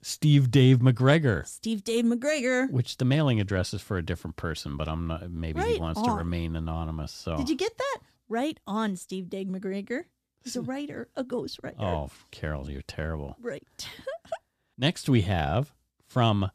steve dave mcgregor steve dave mcgregor which the mailing address is for a different person but i'm not maybe right he wants on. to remain anonymous so did you get that right on steve dave mcgregor he's a writer a ghostwriter. oh carol you're terrible right Next, we have from